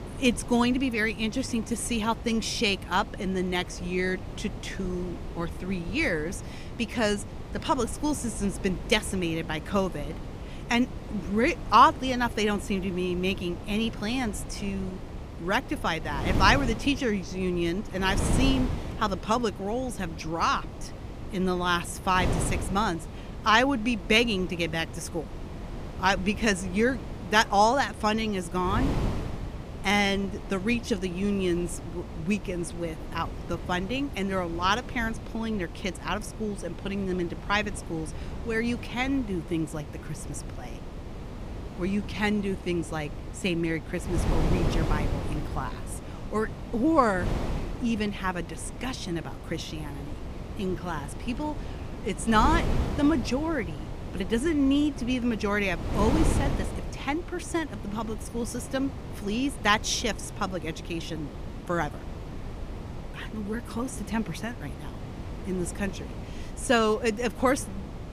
It's going to be very interesting to see how things shake up in the next year to two or three years because the public school system has been decimated by COVID. And r- oddly enough, they don't seem to be making any plans to. Rectify that. If I were the teachers' unions and I've seen how the public roles have dropped in the last five to six months, I would be begging to get back to school I, because you're that all that funding is gone and the reach of the unions weakens without the funding and there are a lot of parents pulling their kids out of schools and putting them into private schools where you can do things like the Christmas play. Where you can do things like say Merry Christmas or read your Bible in class, or or even have a discussion about Christianity in class. People, it's not the majority, but it doesn't need to be the majority. I've always said this: if ten percent of the public school system flees, that shifts public education forever. We're close to ten percent right now in this country, so it, of course.